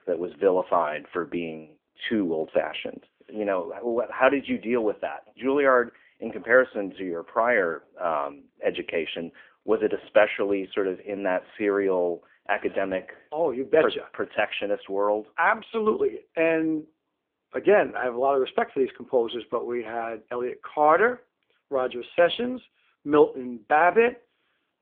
that was vilified for being too old-fashioned. You know, how did you deal with that? Juilliard, in comparison to your prior um, education, was it especially sort of in that serial academic? Oh, you betcha! Pr- protectionist world. Absolutely, and again, I have a lot of respect for these composers. But we had Elliot Carter, Roger Sessions, Milton Babbitt,